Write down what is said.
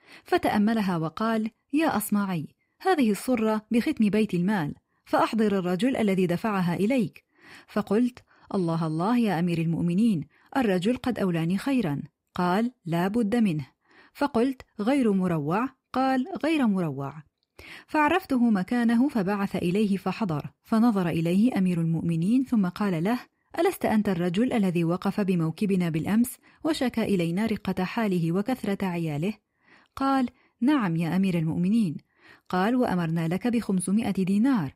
فتاملها وقال يا اصمعي هذه الصره بختم بيت المال فاحضر الرجل الذي دفعها اليك فقلت الله الله يا امير المؤمنين الرجل قد اولاني خيرا قال لا بد منه فقلت غير مروع قال غير مروع فعرفته مكانه فبعث اليه فحضر فنظر اليه امير المؤمنين ثم قال له الست انت الرجل الذي وقف بموكبنا بالامس وشكا الينا رقه حاله وكثره عياله قال نعم يا امير المؤمنين قال وامرنا لك بخمسمائه دينار